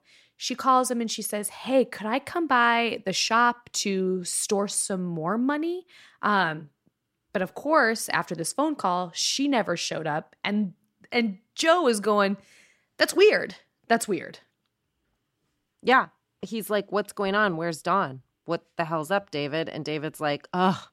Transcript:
she calls him and she says, "Hey, could I come by the shop to store some more money?" Um, but of course, after this phone call, she never showed up, and and Joe is going, "That's weird. That's weird." Yeah, he's like, "What's going on? Where's Dawn? What the hell's up, David?" And David's like, "Ugh, oh,